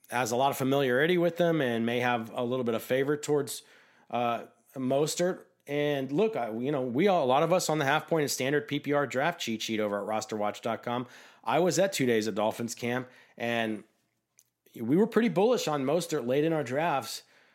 has a lot of familiarity with them and may have a little bit of favor towards uh, mostert and look I, you know, we all, a lot of us on the half and standard ppr draft cheat sheet over at rosterwatch.com i was at two days of dolphins camp and we were pretty bullish on mostert late in our drafts